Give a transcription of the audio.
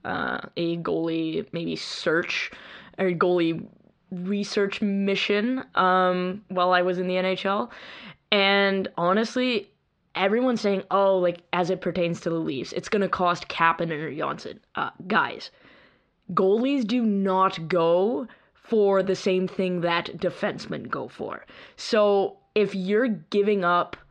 a goalie maybe search or goalie research mission um, while I was in the NHL, and honestly. Everyone's saying, oh, like, as it pertains to the Leafs, it's gonna cost Cap and Janssen. Uh, guys, goalies do not go for the same thing that defensemen go for. So if you're giving up